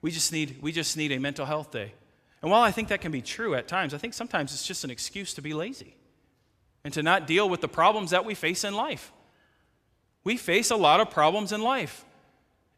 We just need—we just need a mental health day. And while I think that can be true at times, I think sometimes it's just an excuse to be lazy. And to not deal with the problems that we face in life. We face a lot of problems in life.